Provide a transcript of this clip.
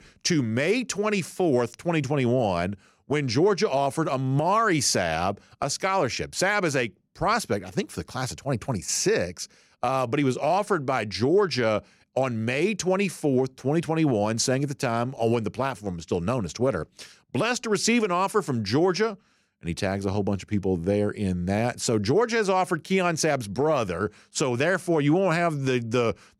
to may 24th 2021 when georgia offered amari sab a scholarship sab is a prospect i think for the class of 2026 20, uh, but he was offered by Georgia on May 24th, 2021, saying at the time, on when the platform is still known as Twitter, blessed to receive an offer from Georgia. And he tags a whole bunch of people there in that. So Georgia has offered Keon Sab's brother. So therefore, you won't have the the,